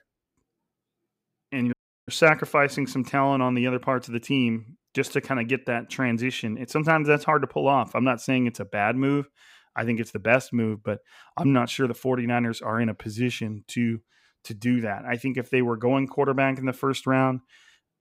and you're sacrificing some talent on the other parts of the team just to kind of get that transition. It sometimes that's hard to pull off. I'm not saying it's a bad move. I think it's the best move, but I'm not sure the 49ers are in a position to to do that. I think if they were going quarterback in the first round,